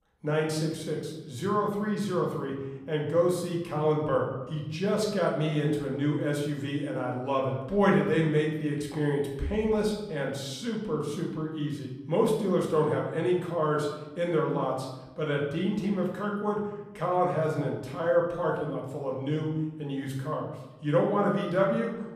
314-966-0303 and go see colin byrne he just got me into a new suv and i love it boy did they make the experience painless and super super easy most dealers don't have any cars in their lots but at Dean Team of Kirkwood, Colin has an entire parking lot full of new and used cars. You don't want a VW?